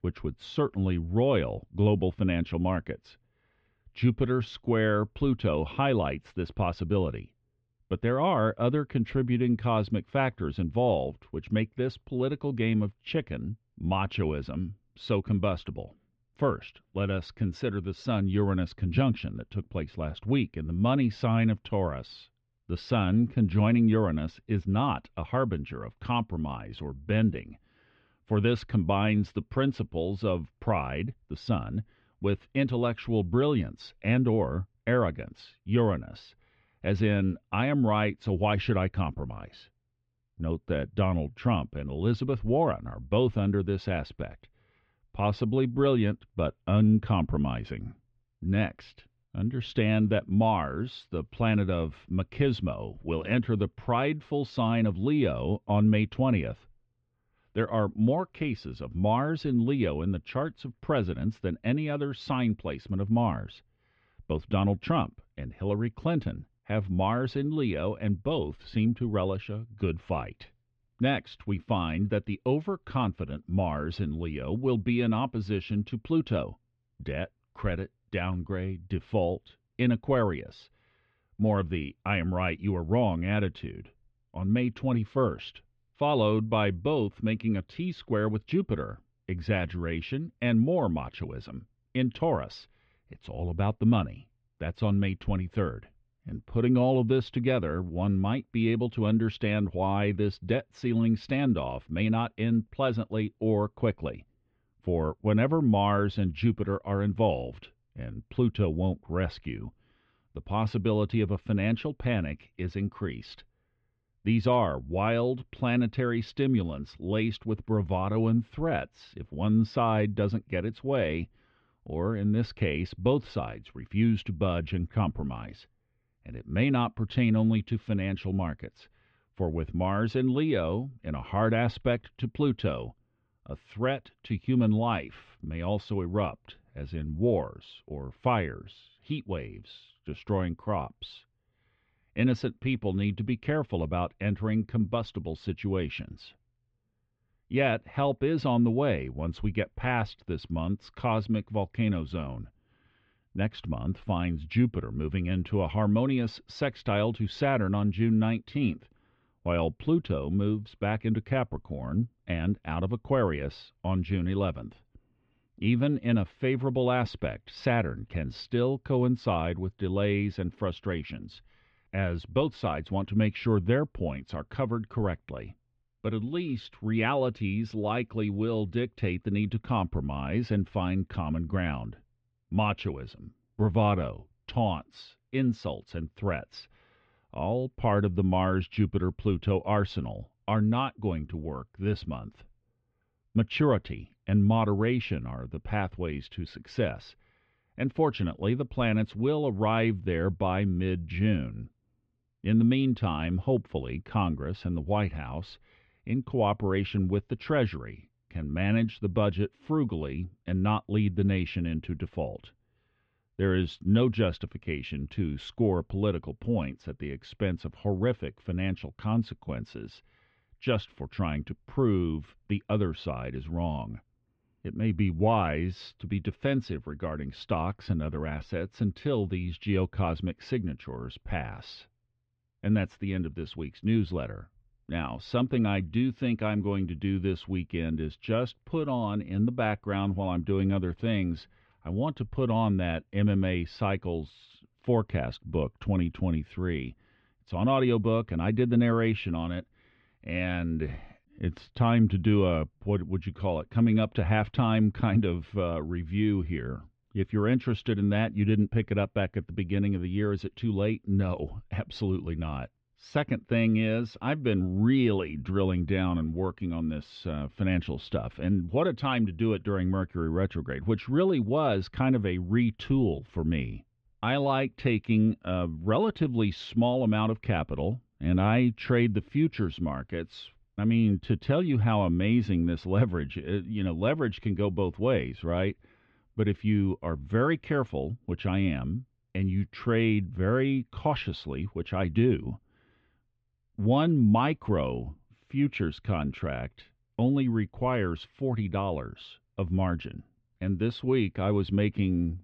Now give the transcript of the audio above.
which would certainly roil global financial markets. Jupiter square Pluto highlights this possibility. But there are other contributing cosmic factors involved which make this political game of chicken, machoism, so combustible. First, let us consider the Sun Uranus conjunction that took place last week in the money sign of Taurus. The Sun conjoining Uranus is not a harbinger of compromise or bending, for this combines the principles of pride, the Sun, with intellectual brilliance and or arrogance uranus as in i am right so why should i compromise note that donald trump and elizabeth warren are both under this aspect possibly brilliant but uncompromising next understand that mars the planet of machismo will enter the prideful sign of leo on may 20th there are more cases of mars in leo in the charts of presidents than any other sign placement of mars both donald trump and hillary clinton have mars in leo and both seem to relish a good fight. next we find that the overconfident mars and leo will be in opposition to pluto debt credit downgrade default in aquarius more of the i am right you are wrong attitude on may twenty first. Followed by both making a T square with Jupiter, exaggeration and more machoism. In Taurus, it's all about the money. That's on May 23rd. And putting all of this together, one might be able to understand why this debt ceiling standoff may not end pleasantly or quickly. For whenever Mars and Jupiter are involved, and Pluto won't rescue, the possibility of a financial panic is increased. These are wild planetary stimulants laced with bravado and threats if one side doesn't get its way, or in this case, both sides refuse to budge and compromise. And it may not pertain only to financial markets, for with Mars and Leo in a hard aspect to Pluto, a threat to human life may also erupt, as in wars or fires, heat waves, destroying crops. Innocent people need to be careful about entering combustible situations. Yet help is on the way once we get past this month's cosmic volcano zone. Next month finds Jupiter moving into a harmonious sextile to Saturn on June 19th, while Pluto moves back into Capricorn and out of Aquarius on June 11th. Even in a favorable aspect, Saturn can still coincide with delays and frustrations. As both sides want to make sure their points are covered correctly. But at least realities likely will dictate the need to compromise and find common ground. Machoism, bravado, taunts, insults, and threats, all part of the Mars Jupiter Pluto arsenal, are not going to work this month. Maturity and moderation are the pathways to success, and fortunately the planets will arrive there by mid June. In the meantime, hopefully, Congress and the White House, in cooperation with the Treasury, can manage the budget frugally and not lead the nation into default. There is no justification to score political points at the expense of horrific financial consequences just for trying to prove the other side is wrong. It may be wise to be defensive regarding stocks and other assets until these geocosmic signatures pass. And that's the end of this week's newsletter. Now, something I do think I'm going to do this weekend is just put on in the background while I'm doing other things. I want to put on that MMA Cycles Forecast Book 2023. It's on audiobook, and I did the narration on it. And it's time to do a, what would you call it, coming up to halftime kind of uh, review here. If you're interested in that, you didn't pick it up back at the beginning of the year is it too late? No, absolutely not. Second thing is, I've been really drilling down and working on this uh, financial stuff. And what a time to do it during Mercury retrograde, which really was kind of a retool for me. I like taking a relatively small amount of capital, and I trade the futures markets. I mean, to tell you how amazing this leverage, it, you know, leverage can go both ways, right? But if you are very careful, which I am, and you trade very cautiously, which I do, one micro futures contract only requires $40 of margin. And this week I was making